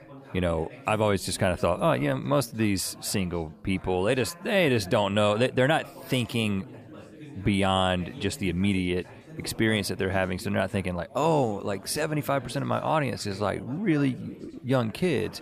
you know i've always just kind of thought oh yeah most of these single people they just they just don't know they, they're not thinking beyond just the immediate experience that they're having so they're not thinking like oh like 75% of my audience is like really young kids